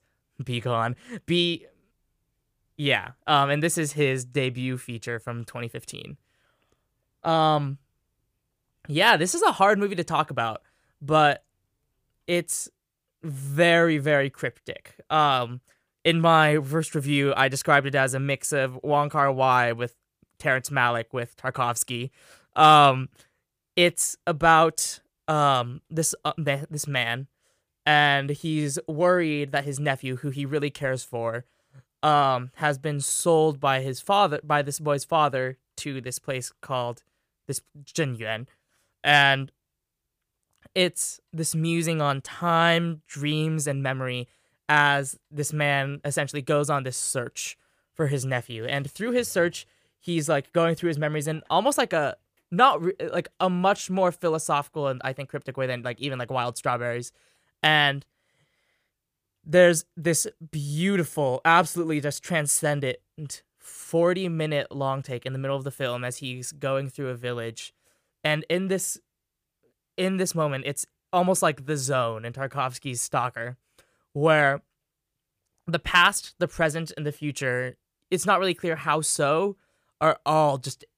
*Begon*, B. Be... Yeah, um, and this is his debut feature from 2015. Um, yeah, this is a hard movie to talk about, but it's very, very cryptic. Um, in my first review, I described it as a mix of Wong Kar Wai with Terrence Malick with Tarkovsky. Um, it's about um, this uh, this man, and he's worried that his nephew, who he really cares for, um, has been sold by his father by this boy's father to this place called this Jin and it's this musing on time, dreams, and memory as this man essentially goes on this search for his nephew and through his search he's like going through his memories in almost like a not re- like a much more philosophical and i think cryptic way than like even like wild strawberries and there's this beautiful absolutely just transcendent 40 minute long take in the middle of the film as he's going through a village and in this in this moment it's almost like the zone in tarkovsky's stalker where the past the present and the future it's not really clear how so are all just